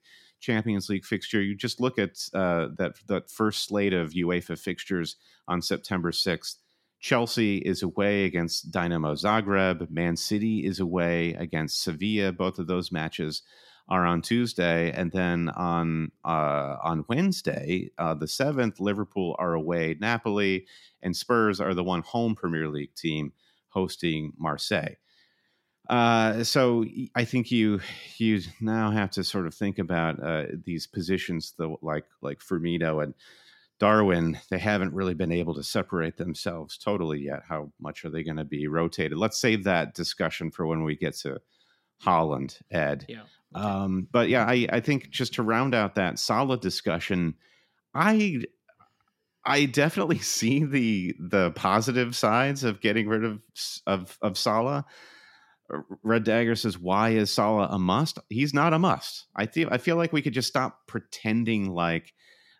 Champions League fixture? You just look at uh, that that first slate of UEFA fixtures on September sixth. Chelsea is away against Dynamo Zagreb. Man City is away against Sevilla. Both of those matches are on Tuesday, and then on uh, on Wednesday, uh, the seventh, Liverpool are away Napoli, and Spurs are the one home Premier League team hosting Marseille. Uh, so I think you you now have to sort of think about uh, these positions, the, like like Firmino and. Darwin, they haven't really been able to separate themselves totally yet. How much are they going to be rotated? Let's save that discussion for when we get to Holland, Ed. Yeah. Okay. um But yeah, I I think just to round out that Sala discussion, I I definitely see the the positive sides of getting rid of of of Sala. Red Dagger says, "Why is Sala a must? He's not a must. I think I feel like we could just stop pretending like."